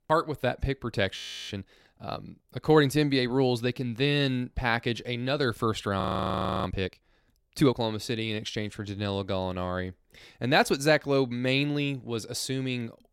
part with that pick protection, um, according to NBA rules, they can then package another first round pick to Oklahoma City in exchange for Danilo Gallinari. And that's what Zach Loeb mainly was assuming